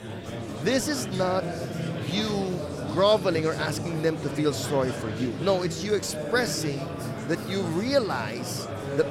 This is not you grovelling or asking them to feel sorry for you. No, it's you expressing that you realize that